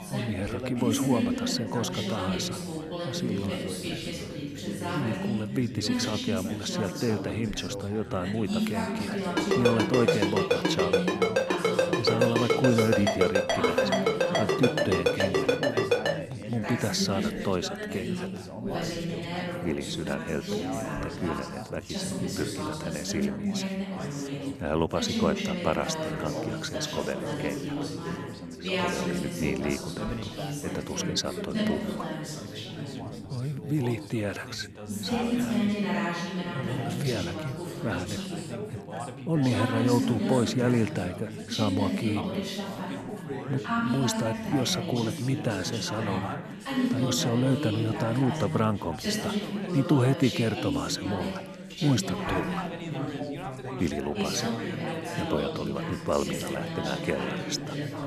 Onni herrakin vois huomata sen koska tahansa. Ja silloin Vili kuule viittisiksi hakea mulle sieltä teiltä himtsosta jotain muita kenkiä. Niin olet oikein botnatsali. Ne saa olla vaikka kuin ödit ja rikkinäiset, vaikka tyttöjen kengät. mutta mun pitäisi saada toiset kengät. Vilin sydän heltyi niin, että kyyneleet väkisinkin pyrkivät hänen silmiinsä. Ja hän lupasi koettaa parastaan hankkiakseen skobelle kengät. Skobe oli nyt niin liikutettu, että tuskin saattoi puhua. Oi Vili tiedäks, sanoi hän. Mä luulen vieläkin vähän, että et onni herra joutuu pois jäliltä eikä saa mua kiinni. Mut muista, että jos sä kuulet mitään sen sanovan, tai jos se on löytänyt jotain uutta Brankonkista, niin tuu heti kertomaan se mulle. Muista tulla. Vili lupasi, ja pojat olivat nyt valmiina lähtemään kellarista.